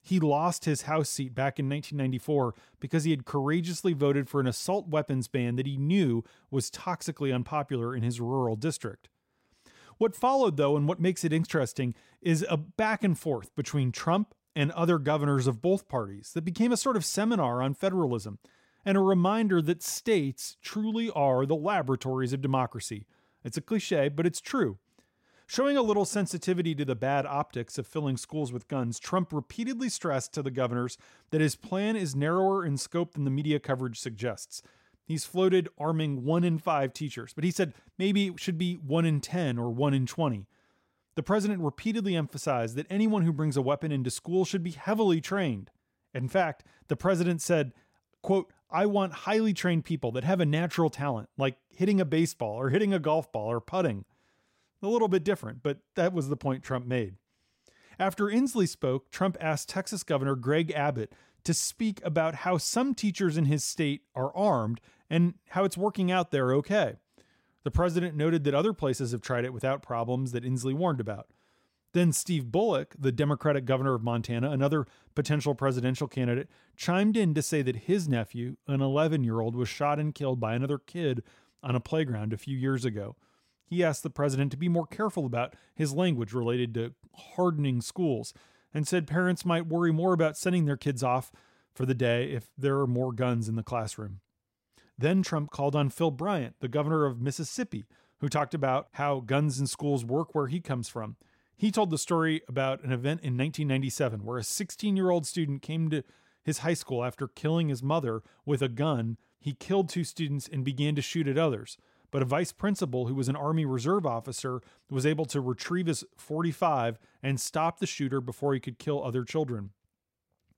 He lost his House seat back in 1994 because he had courageously voted for an assault weapons ban that he knew was toxically unpopular in his rural district. What followed, though, and what makes it interesting, is a back and forth between Trump. And other governors of both parties that became a sort of seminar on federalism and a reminder that states truly are the laboratories of democracy. It's a cliche, but it's true. Showing a little sensitivity to the bad optics of filling schools with guns, Trump repeatedly stressed to the governors that his plan is narrower in scope than the media coverage suggests. He's floated arming one in five teachers, but he said maybe it should be one in 10 or one in 20. The president repeatedly emphasized that anyone who brings a weapon into school should be heavily trained. In fact, the president said, "Quote, I want highly trained people that have a natural talent like hitting a baseball or hitting a golf ball or putting." A little bit different, but that was the point Trump made. After Inslee spoke, Trump asked Texas Governor Greg Abbott to speak about how some teachers in his state are armed and how it's working out there okay. The president noted that other places have tried it without problems that Inslee warned about. Then, Steve Bullock, the Democratic governor of Montana, another potential presidential candidate, chimed in to say that his nephew, an 11 year old, was shot and killed by another kid on a playground a few years ago. He asked the president to be more careful about his language related to hardening schools and said parents might worry more about sending their kids off for the day if there are more guns in the classroom. Then Trump called on Phil Bryant, the governor of Mississippi, who talked about how guns in schools work where he comes from. He told the story about an event in 1997 where a 16 year old student came to his high school after killing his mother with a gun. He killed two students and began to shoot at others. But a vice principal who was an Army Reserve officer was able to retrieve his 45 and stop the shooter before he could kill other children.